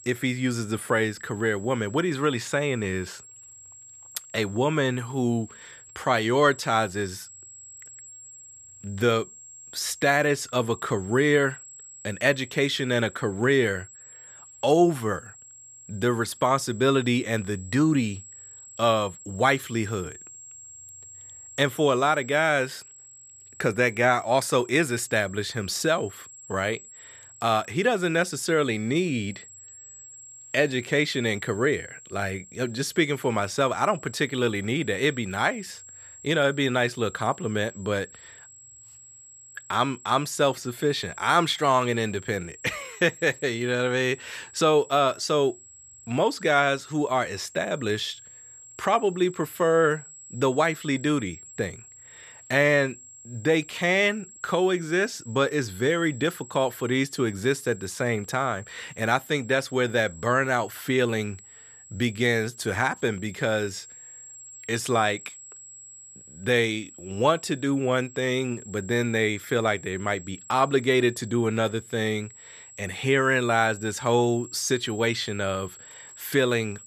if he uses the phrase career woman? What he's really saying is a woman who prioritizes the status of a career, an education, and a career over the responsibility and the duty of wifelyhood. And for a lot of guys, because that guy also is established himself, right? Uh, he doesn't necessarily need education and career. Like you know, just speaking for myself, I don't particularly need that. It'd be nice, you know. It'd be a nice little compliment, but I'm I'm self sufficient. I'm strong and independent. you know what I mean? So, uh, so most guys who are established probably prefer the wifely duty thing, and. They can coexist, but it's very difficult for these to exist at the same time. And I think that's where that burnout feeling begins to happen because it's like they want to do one thing, but then they feel like they might be obligated to do another thing. And herein lies this whole situation of feeling